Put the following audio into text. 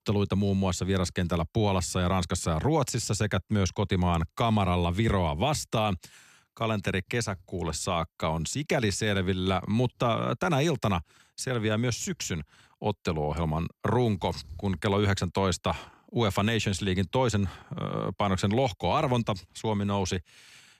muun muassa vieraskentällä Puolassa ja Ranskassa ja Ruotsissa sekä myös kotimaan kamaralla Viroa vastaan. Kalenteri kesäkuulle saakka on sikäli selvillä, mutta tänä iltana selviää myös syksyn otteluohjelman runko, kun kello 19 UEFA Nations Leaguein toisen panoksen arvonta Suomi nousi